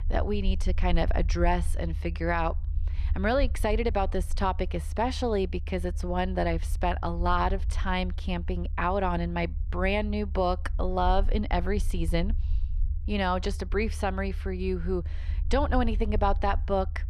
that we need to kind of address and figure out. I'm really excited about this topic, especially because it's one that I've spent a lot of time camping out on in my brand new book, Love in Every Season. You know, just a brief summary for you who don't know anything about that book.